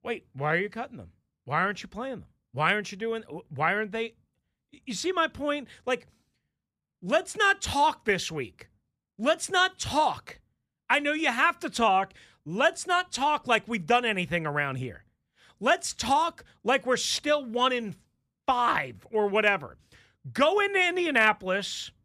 wait why are you cutting them why aren't you playing them why aren't you doing why aren't they you see my point like let's not talk this week let's not talk i know you have to talk let's not talk like we've done anything around here Let's talk like we're still one in five or whatever. Go into Indianapolis,